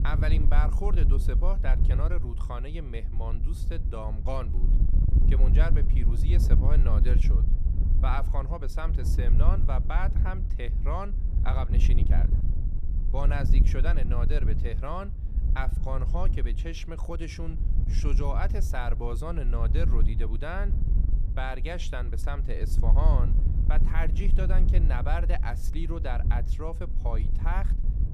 اولین برخورد دو سپاه در کنار رودخانه مهمان دوست دامغان بود که منجر به پیروزی سپاه نادر شد و افغانها به سمت سمنان و بعد هم تهران عقب نشینی کردند. با نزدیک شدن نادر به تهران افغانها که به چشم خودشون شجاعت سربازان نادر رو دیده بودند برگشتند به سمت اصفهان و ترجیح دادن که نبرد اصلی رو در اطراف پایتخت